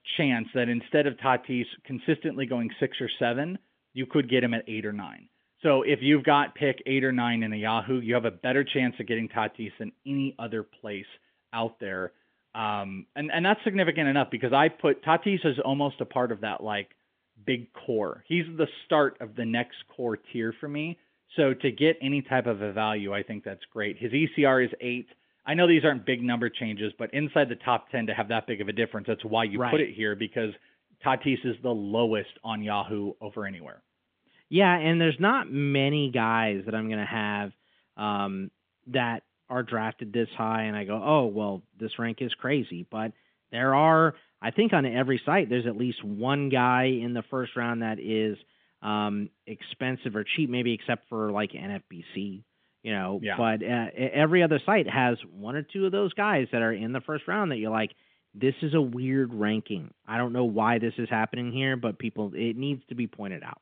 chance that instead of Tatis consistently going six or seven, you could get him at eight or nine. So if you've got pick eight or nine in a Yahoo, you have a better chance of getting Tatis than any other place out there. Um, and, and that's significant enough because I put Tatis is almost a part of that like big core. He's the start of the next core tier for me. So to get any type of a value, I think that's great. His ECR is eight. I know these aren't big number changes, but inside the top 10 to have that big of a difference, that's why you right. put it here because Tatis is the lowest on Yahoo over anywhere. Yeah. And there's not many guys that I'm going to have um, that are drafted this high. And I go, oh, well, this rank is crazy. But there are, I think on every site, there's at least one guy in the first round that is um, expensive or cheap, maybe except for like NFBC you know yeah. but uh, every other site has one or two of those guys that are in the first round that you're like this is a weird ranking i don't know why this is happening here but people it needs to be pointed